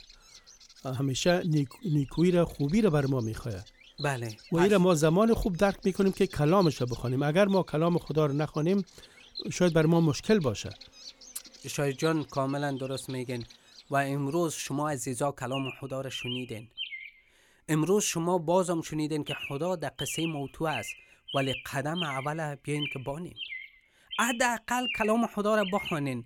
همیشه نیک... نیکوی خوبی رو بر ما می بله و ایره پش... ما زمان خوب درک می که کلامش رو بخوانیم اگر ما کلام خدا رو نخوانیم شاید بر ما مشکل باشه شاید کاملا درست میگن. و امروز شما از کلام خدا را شنیدین امروز شما بازم شنیدین که خدا در قصه موتو است ولی قدم اول بیاین که بانیم ادعقل کلام خدا را بخانین